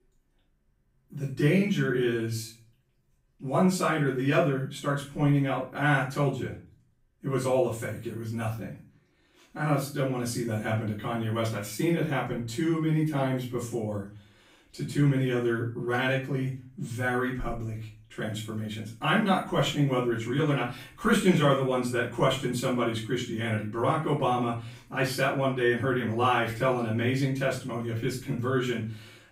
the danger is one side or the other starts pointing out, "Ah, I told you, it was all a fake. It was nothing." I just don't want to see that happen to Kanye West. I've seen it happen too many times before to too many other radically very public. Transformations. I'm not questioning whether it's real or not. Christians are the ones that question somebody's Christianity. Barack Obama, I sat one day and heard him alive tell an amazing testimony of his conversion